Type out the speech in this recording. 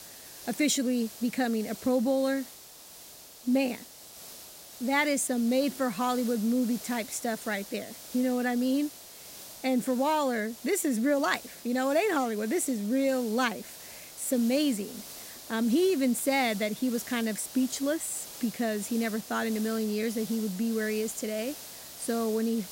officially becoming a Pro Bowler, man, that is some made for Hollywood movie type stuff right there. You know what I mean? And for Waller, this is real life. You know, it ain't Hollywood. This is real life. It's amazing. Um, he even said that he was kind of speechless because he never thought in a million years that he would be where he is today. So when he,